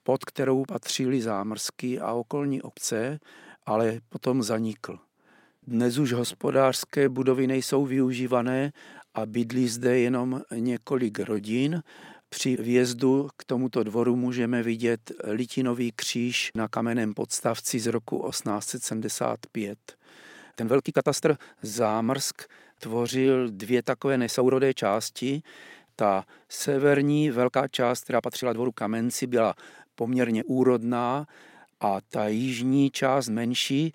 pod kterou patřili zámrsky a okolní obce, ale potom zanikl. Dnes už hospodářské budovy nejsou využívané a bydlí zde jenom několik rodin. Při vjezdu k tomuto dvoru můžeme vidět litinový kříž na kameném podstavci z roku 1875. Ten velký katastr Zámrsk tvořil dvě takové nesourodé části. Ta severní velká část, která patřila dvoru Kamenci, byla poměrně úrodná a ta jižní část menší,